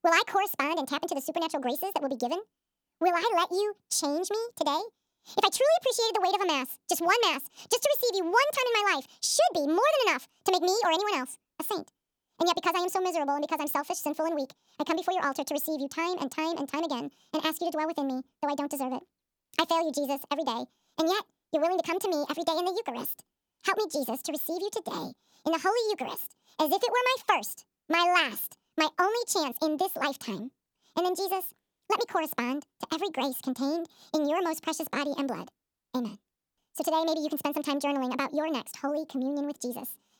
Will I correspond and tap into the supernatural graces that will be given? Will I let you change me today? If I truly appreciated the weight of a mass, just one Mass, just to receive you one time in my life should be more than enough to make me or anyone else a saint. And yet, because I am so miserable and because I'm selfish, sinful, and weak, I come before your altar to receive you time and time and time again and ask you to dwell within me, though I don't deserve it. I fail you, Jesus, every day, and yet you're willing to come to me every day in the Eucharist. Help me, Jesus, to receive you today. In the Holy Eucharist, as if it were my first, my last, my only chance in this lifetime. And then, Jesus, let me correspond to every grace contained in your most precious body and blood. Amen. So, today, maybe you can spend some time journaling about your next Holy Communion with Jesus